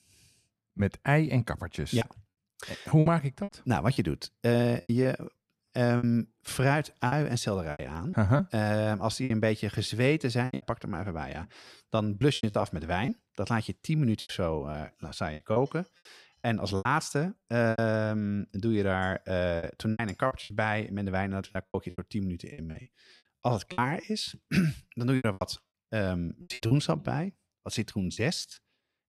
Met ei en kappertjes? Ja. Hoe maak ik dat? Nou, wat je doet. Uh, je um, fruit, ui en selderij aan. Uh-huh. Uh, als die een beetje gezweten zijn. Ja, pak er maar even bij. Ja. Dan blus je het af met wijn. Dat laat je 10 minuten of zo uh, koken. En als laatste um, doe je daar uh, tonijn en kappertjes bij met de wijn. En daar kook je het zo'n 10 minuten in mee. Als het klaar is, dan doe je er wat um, citroensap bij. Wat citroenzest.